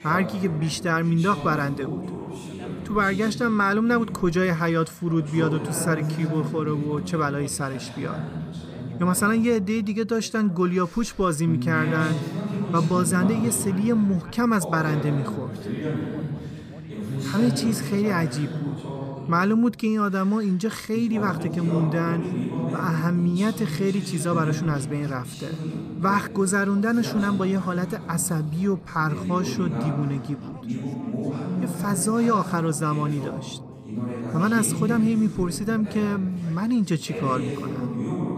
و هر کی که بیشتر مینداخت برنده بود تو برگشتم معلوم نبود کجای حیات فرود بیاد و تو سر کی بخوره و, و چه بلایی سرش بیاد یا مثلا یه عده دیگه داشتن گلیاپوچ بازی میکردن و بازنده یه سلی محکم از برنده میخورد همه چیز خیلی عجیب بود معلوم بود که این آدما اینجا خیلی وقته که موندن و اهمیت خیلی چیزا براشون از بین رفته وقت گذروندنشون هم با یه حالت عصبی و پرخاش و دیوونگی بود یه فضای آخر و زمانی داشت و من از خودم هی میپرسیدم که من اینجا چی کار میکنم